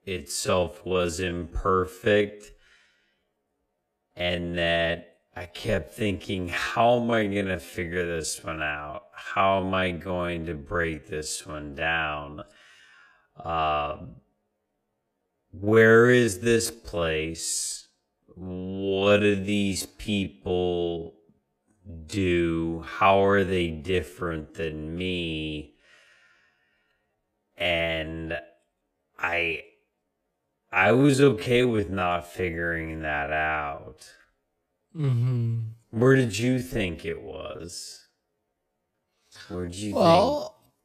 itself was imperfect and that I kept thinking, how am I going to figure this one out? How am I going to break this one down? Uh, where is this place? What do these people do? How are they different than me? And I I was okay with not figuring that out. Mm-hmm. Where did you think it was? Where did you well,